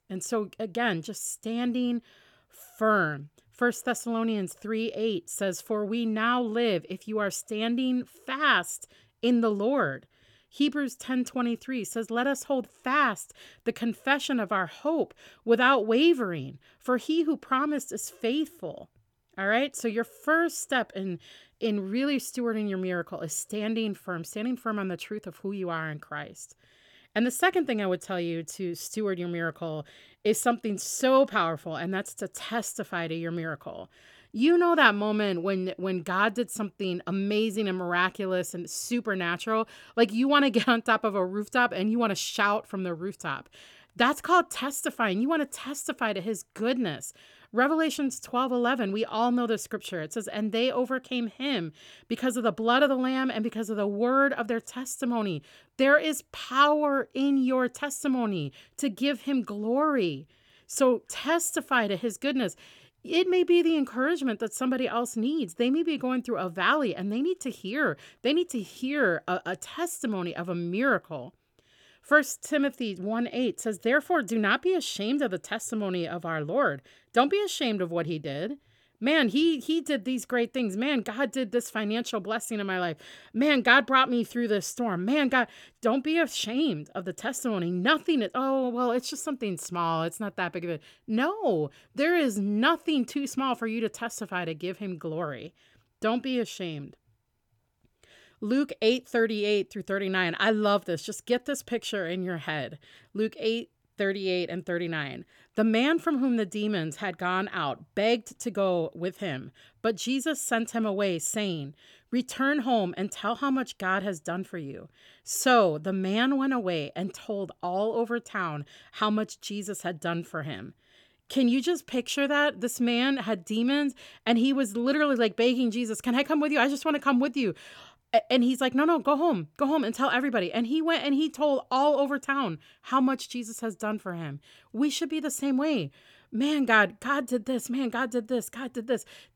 and so again just standing firm 1 thessalonians 3 8 says for we now live if you are standing fast in the lord hebrews 10 23 says let us hold fast the confession of our hope without wavering for he who promised is faithful all right so your first step in in really stewarding your miracle is standing firm standing firm on the truth of who you are in christ and the second thing I would tell you to steward your miracle is something so powerful and that's to testify to your miracle. You know that moment when when God did something amazing and miraculous and supernatural like you want to get on top of a rooftop and you want to shout from the rooftop. That's called testifying. You want to testify to his goodness revelations 12 11 we all know the scripture it says and they overcame him because of the blood of the lamb and because of the word of their testimony there is power in your testimony to give him glory so testify to his goodness it may be the encouragement that somebody else needs they may be going through a valley and they need to hear they need to hear a, a testimony of a miracle first timothy 1 8 says therefore do not be ashamed of the testimony of our lord don't be ashamed of what he did. Man, he he did these great things. Man, God did this financial blessing in my life. Man, God brought me through this storm. Man, God, don't be ashamed of the testimony. Nothing is, oh, well, it's just something small. It's not that big of it. No, there is nothing too small for you to testify to give him glory. Don't be ashamed. Luke 8, 38 through 39. I love this. Just get this picture in your head. Luke 8. 38 and 39. The man from whom the demons had gone out begged to go with him, but Jesus sent him away, saying, Return home and tell how much God has done for you. So the man went away and told all over town how much Jesus had done for him. Can you just picture that? This man had demons and he was literally like begging Jesus, Can I come with you? I just want to come with you. And he's like, no, no, go home. Go home and tell everybody. And he went and he told all over town how much Jesus has done for him. We should be the same way. Man, God, God did this. Man, God did this. God did this.